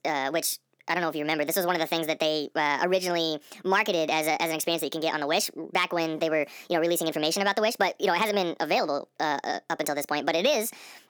uh, which, I don't know if you remember. This was one of the things that they uh, originally marketed as a, as an experience that you can get on the Wish back when they were, you know, releasing information about the Wish. But you know, it hasn't been available uh, uh, up until this point. But it is uh,